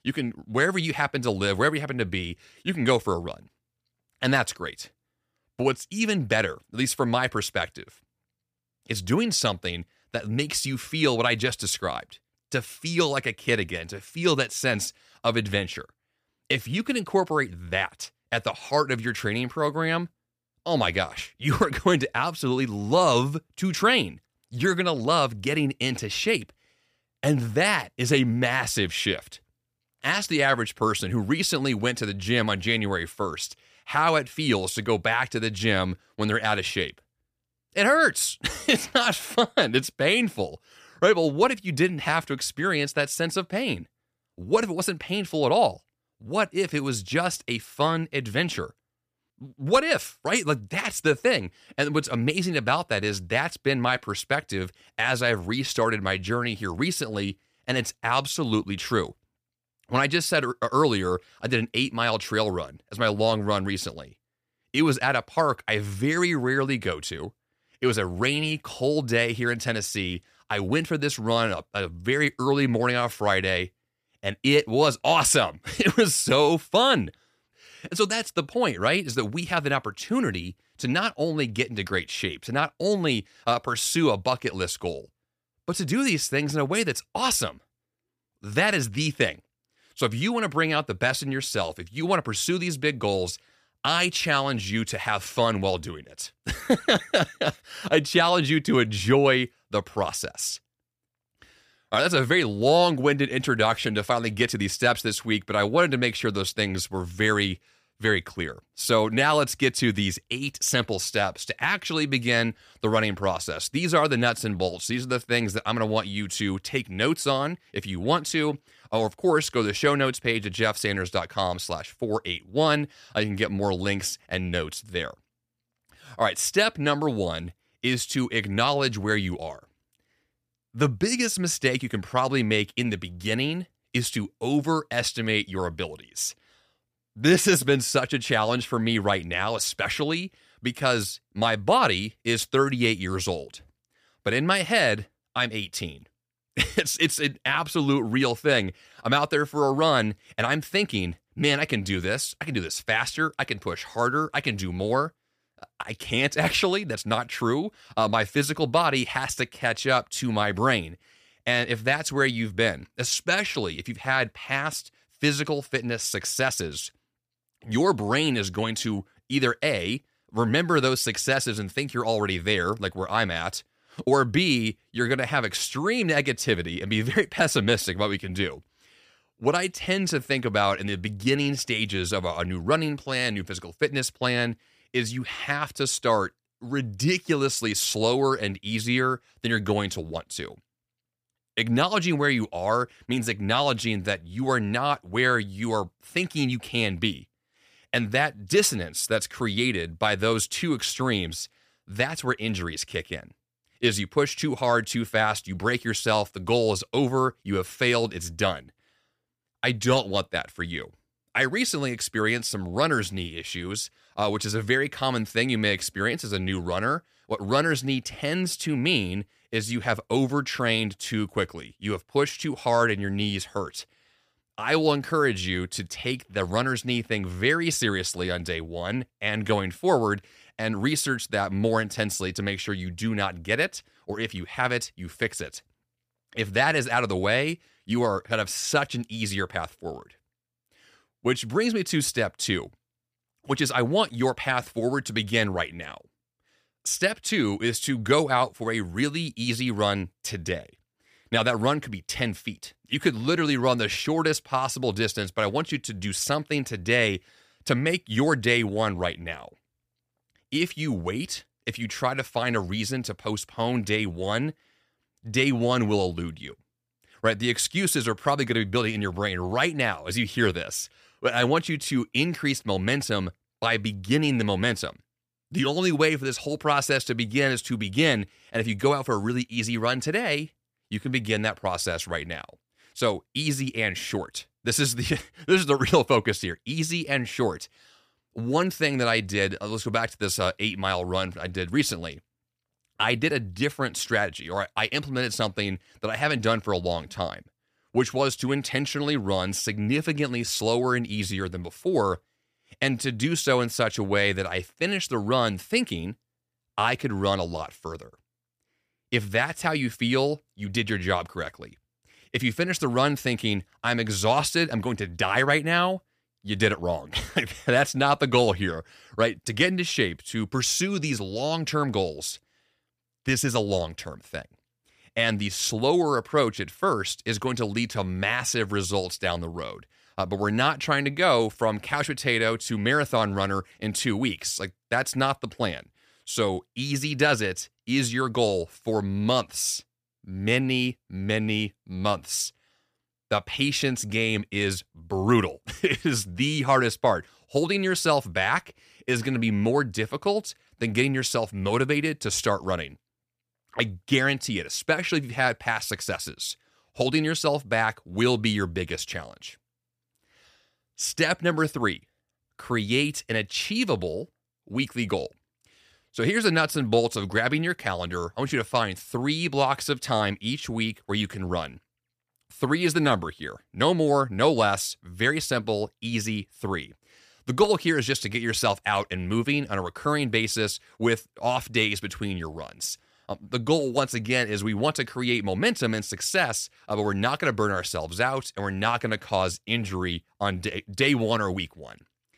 You can, wherever you happen to live, wherever you happen to be, you can go for a run. And that's great. But what's even better, at least from my perspective, is doing something that makes you feel what I just described to feel like a kid again, to feel that sense of adventure. If you can incorporate that at the heart of your training program, Oh my gosh, you are going to absolutely love to train. You're going to love getting into shape. And that is a massive shift. Ask the average person who recently went to the gym on January 1st how it feels to go back to the gym when they're out of shape. It hurts. It's not fun. It's painful, right? Well, what if you didn't have to experience that sense of pain? What if it wasn't painful at all? What if it was just a fun adventure? What if, right? Like, that's the thing. And what's amazing about that is that's been my perspective as I've restarted my journey here recently. And it's absolutely true. When I just said earlier, I did an eight mile trail run as my long run recently. It was at a park I very rarely go to. It was a rainy, cold day here in Tennessee. I went for this run a very early morning on a Friday, and it was awesome. It was so fun. And so that's the point, right? Is that we have an opportunity to not only get into great shape, to not only uh, pursue a bucket list goal, but to do these things in a way that's awesome. That is the thing. So if you want to bring out the best in yourself, if you want to pursue these big goals, I challenge you to have fun while doing it. I challenge you to enjoy the process. All right, that's a very long winded introduction to finally get to these steps this week, but I wanted to make sure those things were very, very clear. So now let's get to these eight simple steps to actually begin the running process. These are the nuts and bolts. These are the things that I'm going to want you to take notes on if you want to. Or, of course, go to the show notes page at jeffsanders.com slash 481. I can get more links and notes there. All right, step number one is to acknowledge where you are. The biggest mistake you can probably make in the beginning is to overestimate your abilities. This has been such a challenge for me right now, especially because my body is 38 years old. But in my head, I'm 18. It's, it's an absolute real thing. I'm out there for a run and I'm thinking, man, I can do this. I can do this faster. I can push harder. I can do more. I can't actually. That's not true. Uh, my physical body has to catch up to my brain. And if that's where you've been, especially if you've had past physical fitness successes, your brain is going to either A, remember those successes and think you're already there, like where I'm at, or B, you're going to have extreme negativity and be very pessimistic about what we can do. What I tend to think about in the beginning stages of a new running plan, new physical fitness plan, is you have to start ridiculously slower and easier than you're going to want to acknowledging where you are means acknowledging that you are not where you're thinking you can be and that dissonance that's created by those two extremes that's where injuries kick in it is you push too hard too fast you break yourself the goal is over you have failed it's done i don't want that for you I recently experienced some runner's knee issues, uh, which is a very common thing you may experience as a new runner. What runner's knee tends to mean is you have overtrained too quickly. You have pushed too hard and your knees hurt. I will encourage you to take the runner's knee thing very seriously on day one and going forward and research that more intensely to make sure you do not get it, or if you have it, you fix it. If that is out of the way, you are kind of such an easier path forward. Which brings me to step two, which is I want your path forward to begin right now. Step two is to go out for a really easy run today. Now, that run could be 10 feet. You could literally run the shortest possible distance, but I want you to do something today to make your day one right now. If you wait, if you try to find a reason to postpone day one, day one will elude you. Right the excuses are probably going to be building in your brain right now as you hear this. But I want you to increase momentum by beginning the momentum. The only way for this whole process to begin is to begin, and if you go out for a really easy run today, you can begin that process right now. So easy and short. This is the this is the real focus here, easy and short. One thing that I did, let's go back to this uh, 8 mile run I did recently. I did a different strategy, or I implemented something that I haven't done for a long time, which was to intentionally run significantly slower and easier than before, and to do so in such a way that I finished the run thinking I could run a lot further. If that's how you feel, you did your job correctly. If you finish the run thinking, I'm exhausted, I'm going to die right now, you did it wrong. that's not the goal here, right? To get into shape, to pursue these long term goals. This is a long term thing. And the slower approach at first is going to lead to massive results down the road. Uh, but we're not trying to go from couch potato to marathon runner in two weeks. Like, that's not the plan. So, easy does it is your goal for months, many, many months. The patience game is brutal, it is the hardest part. Holding yourself back is going to be more difficult than getting yourself motivated to start running. I guarantee it, especially if you've had past successes, holding yourself back will be your biggest challenge. Step number three create an achievable weekly goal. So, here's the nuts and bolts of grabbing your calendar. I want you to find three blocks of time each week where you can run. Three is the number here. No more, no less. Very simple, easy three. The goal here is just to get yourself out and moving on a recurring basis with off days between your runs. Uh, the goal, once again, is we want to create momentum and success, uh, but we're not going to burn ourselves out and we're not going to cause injury on day, day one or week one.